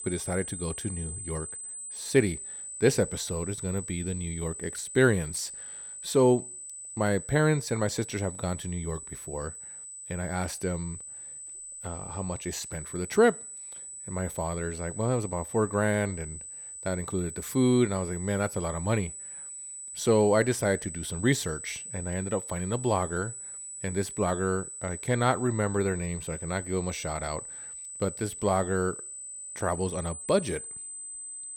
we decided to go to new york city this episode is going to be the new york experience so my parents and my sisters have gone to new york before and i asked them uh, how much they spent for the trip and my father's like well it was about four grand and that included the food and i was like man that's a lot of money so i decided to do some research and i ended up finding a blogger and this blogger i cannot remember their name so i cannot give them a shout out but this blogger travels on a budget